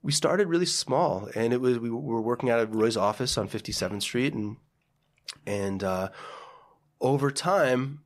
we started really small and it was we were working out of roy's office on 57th street and and uh, over time